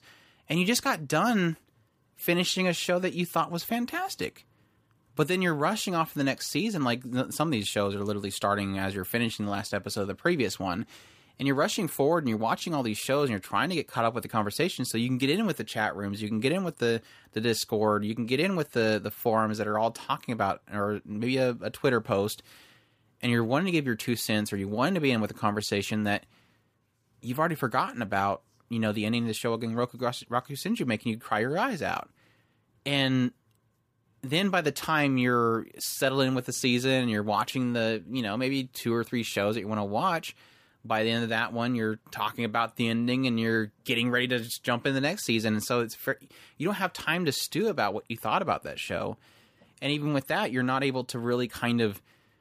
and you just got done finishing a show that you thought was fantastic. But then you're rushing off to the next season. Like some of these shows are literally starting as you're finishing the last episode of the previous one. And you're rushing forward and you're watching all these shows and you're trying to get caught up with the conversation so you can get in with the chat rooms, you can get in with the, the Discord, you can get in with the, the forums that are all talking about or maybe a, a Twitter post. And you're wanting to give your two cents, or you want to be in with a conversation that you've already forgotten about, you know, the ending of the show again, Roku, Roku Senju making you cry your eyes out. And then by the time you're settling with the season and you're watching the, you know, maybe two or three shows that you want to watch, by the end of that one, you're talking about the ending and you're getting ready to just jump in the next season. And so it's you don't have time to stew about what you thought about that show. And even with that, you're not able to really kind of.